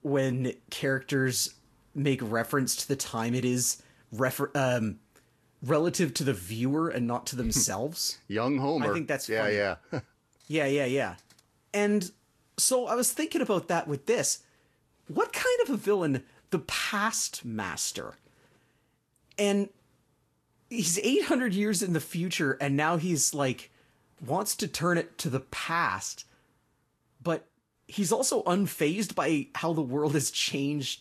when characters make reference to the time it is refer- um relative to the viewer and not to themselves. Young Homer. I think that's yeah funny. yeah yeah yeah yeah, and. So I was thinking about that with this what kind of a villain the past master and he's 800 years in the future and now he's like wants to turn it to the past but he's also unfazed by how the world has changed